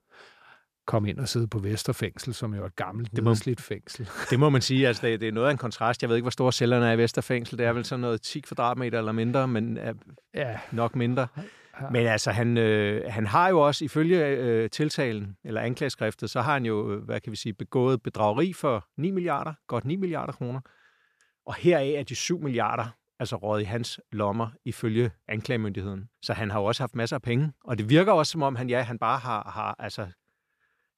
kom ind og sidde på Vesterfængsel, som jo er et gammelt, det må, fængsel. Det må man sige. Altså, det, det, er noget af en kontrast. Jeg ved ikke, hvor store cellerne er i Vesterfængsel. Det er vel sådan noget 10 kvadratmeter eller mindre, men uh, ja. nok mindre. Ja. Men altså, han, øh, han, har jo også, ifølge øh, tiltalen eller anklageskriftet, så har han jo, hvad kan vi sige, begået bedrageri for 9 milliarder, godt 9 milliarder kroner. Og heraf er de 7 milliarder, altså råd i hans lommer, ifølge anklagemyndigheden. Så han har jo også haft masser af penge. Og det virker også, som om han, ja, han bare har, har altså,